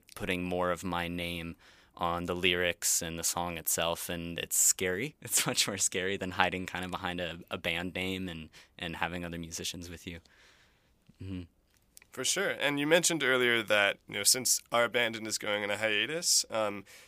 putting more of my name on the lyrics and the song itself. And it's scary. It's much more scary than hiding kind of behind a, a band name and and having other musicians with you. Mm-hmm. For sure. And you mentioned earlier that, you know, since our band is going in a hiatus, um,